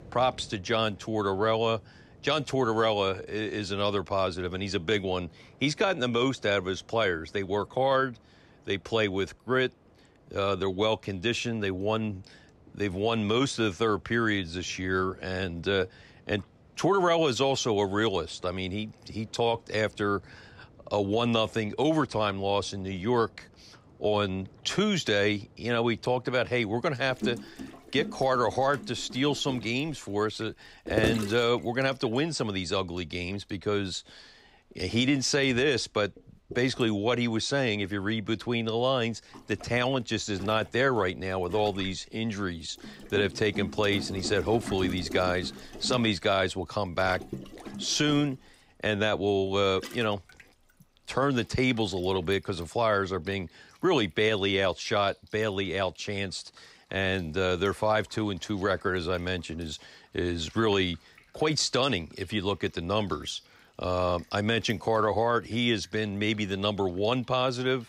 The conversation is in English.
Props to John Tortorella. John Tortorella is another positive, and he's a big one. He's gotten the most out of his players. They work hard, they play with grit, uh, they're well conditioned. They won, they've won most of the third periods this year, and uh, and Tortorella is also a realist. I mean, he he talked after a one nothing overtime loss in New York on Tuesday. You know, he talked about, hey, we're going to have to. Get Carter Hart to steal some games for us, and uh, we're going to have to win some of these ugly games because he didn't say this, but basically, what he was saying, if you read between the lines, the talent just is not there right now with all these injuries that have taken place. And he said, hopefully, these guys, some of these guys, will come back soon, and that will, uh, you know, turn the tables a little bit because the Flyers are being really badly outshot, badly outchanced and uh, their 5-2 two, and 2 record as i mentioned is, is really quite stunning if you look at the numbers uh, i mentioned carter hart he has been maybe the number one positive